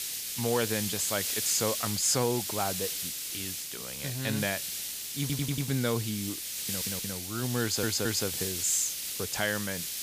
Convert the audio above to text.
more than just like it's so I'm so glad that he is doing it. Mm-hmm. And that even though he, you know, rumors of his retirement